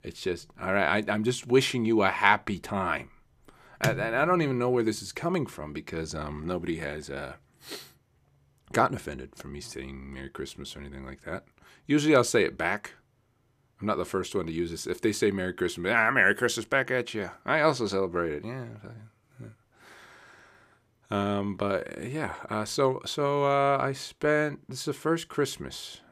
It's just all right. I, I'm just wishing you a happy time. And I don't even know where this is coming from because um, nobody has uh, gotten offended for me saying "Merry Christmas" or anything like that. Usually, I'll say it back. I'm not the first one to use this. If they say "Merry Christmas," ah, Merry Christmas back at you. I also celebrate it. Yeah. Um, but yeah. Uh, so so uh, I spent this is the first Christmas.